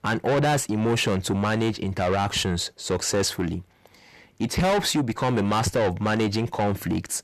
and others emotion to manage interactions successfully it helps you become a master of managing conflicts